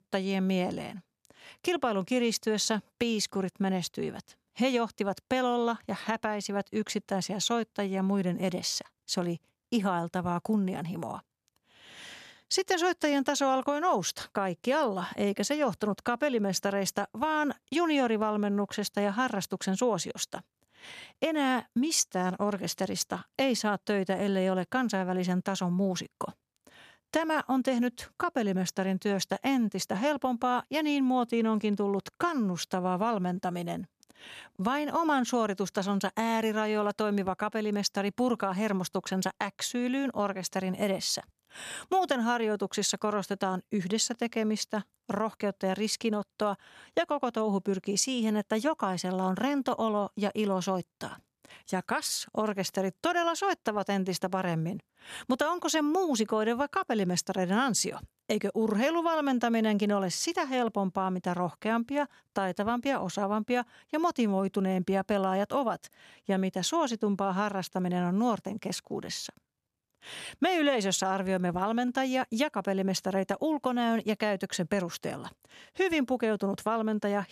mieleen kilpailun kiristyessä piiskurit menestyivät he johtivat pelolla ja häpäisivät yksittäisiä soittajia muiden edessä se oli ihailtavaa kunnianhimoa sitten soittajien taso alkoi nousta kaikki alla eikä se johtunut kapelimestareista vaan juniorivalmennuksesta ja harrastuksen suosiosta enää mistään orkesterista ei saa töitä ellei ole kansainvälisen tason muusikko Tämä on tehnyt kapelimestarin työstä entistä helpompaa ja niin muotiin onkin tullut kannustava valmentaminen. Vain oman suoritustasonsa äärirajoilla toimiva kapelimestari purkaa hermostuksensa äksyylyyn orkesterin edessä. Muuten harjoituksissa korostetaan yhdessä tekemistä, rohkeutta ja riskinottoa ja koko touhu pyrkii siihen, että jokaisella on rento olo ja ilo soittaa ja kas orkesterit todella soittavat entistä paremmin. Mutta onko se muusikoiden vai kapellimestareiden ansio? Eikö urheiluvalmentaminenkin ole sitä helpompaa, mitä rohkeampia, taitavampia, osaavampia ja motivoituneempia pelaajat ovat, ja mitä suositumpaa harrastaminen on nuorten keskuudessa? Me yleisössä arvioimme valmentajia ja kapelimestareita ulkonäön ja käytöksen perusteella. Hyvin pukeutunut valmentaja